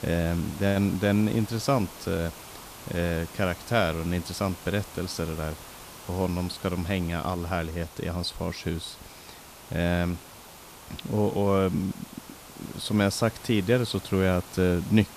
Det är en, en intressant karaktär och en intressant berättelse det där. På honom ska de hänga all härlighet i hans fars hus. och, och Som jag sagt tidigare så tror jag att